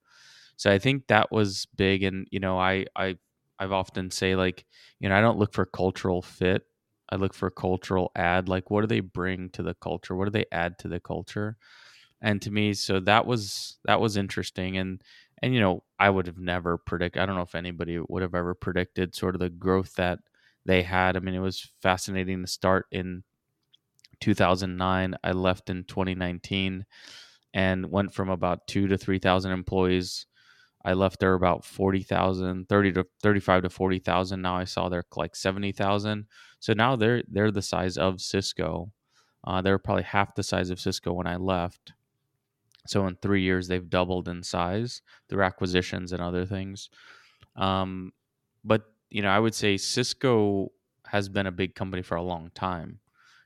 so i think that was big and you know i i i've often say like you know i don't look for cultural fit I look for cultural ad, like what do they bring to the culture? What do they add to the culture? And to me, so that was that was interesting. And and you know, I would have never predict I don't know if anybody would have ever predicted sort of the growth that they had. I mean, it was fascinating to start in two thousand nine. I left in twenty nineteen and went from about two to three thousand employees. I left there about 40,000, 30 to thirty-five to forty thousand. Now I saw they're like seventy thousand. So now they're they're the size of Cisco. Uh, they're probably half the size of Cisco when I left. So in three years, they've doubled in size through acquisitions and other things. Um, but you know, I would say Cisco has been a big company for a long time.